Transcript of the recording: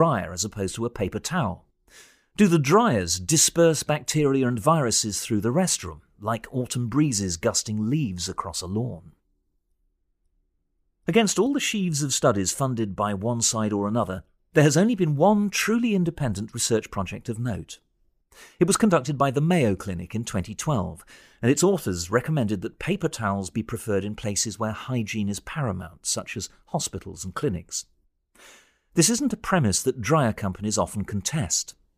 as opposed to a paper towel? Do the dryers disperse bacteria and viruses through the restroom, like autumn breezes gusting leaves across a lawn? Against all the sheaves of studies funded by one side or another, there has only been one truly independent research project of note. It was conducted by the Mayo Clinic in 2012, and its authors recommended that paper towels be preferred in places where hygiene is paramount, such as hospitals and clinics. This isn't a premise that dryer companies often contest.